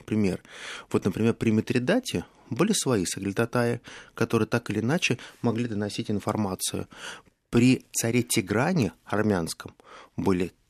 пример вот например при митридате были свои соглядатаи, которые так или иначе могли доносить информацию при царе Тигране армянском были